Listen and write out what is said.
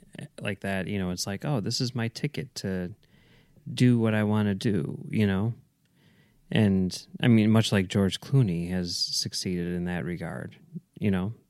like that. You know, it's like, oh, this is my ticket to, do what I want to do, you know, and I mean, much like George Clooney has succeeded in that regard, you know,